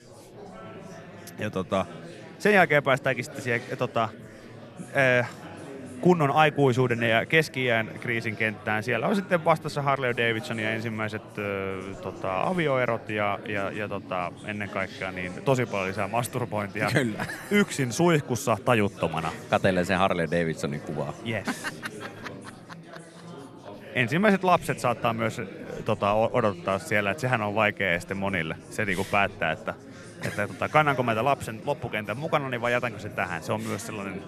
Ja tota, sen jälkeen päästäänkin sitten siihen, kunnon aikuisuuden ja keski kriisin kenttään. Siellä on sitten vastassa Harley Davidson ja ensimmäiset ö, tota, avioerot ja, ja, ja tota, ennen kaikkea niin tosi paljon lisää masturbointia. Yksin suihkussa tajuttomana. Katellen sen Harley Davidsonin kuvaa. Yes. Ensimmäiset lapset saattaa myös ö, tota, odottaa siellä, että sehän on vaikea monille se niin päättää, että, että tota, kannanko meitä lapsen loppukentän mukana, niin vai jätänkö se tähän. Se on myös sellainen,